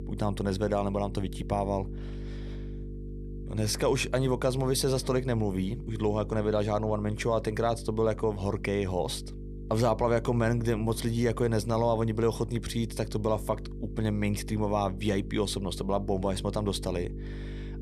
buď nám to nezvedal, nebo nám to vytípával. Dneska už ani v Kazmovi se za tolik nemluví, už dlouho jako nevydal žádnou one man menšu, a tenkrát to byl jako v horký host. A v záplavě jako men, kde moc lidí jako je neznalo a oni byli ochotní přijít, tak to byla fakt úplně mainstreamová VIP osobnost, to byla bomba, jsme tam dostali.